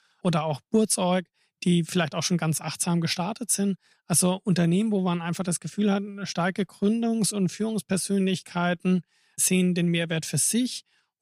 oder auch Burzorg die vielleicht auch schon ganz achtsam gestartet sind. Also Unternehmen, wo man einfach das Gefühl hat, starke Gründungs- und Führungspersönlichkeiten sehen den Mehrwert für sich